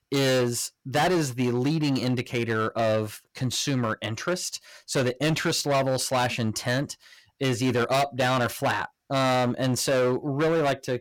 is that is the leading indicator of consumer interest so the interest level slash intent is either up down or flat um, and so really like to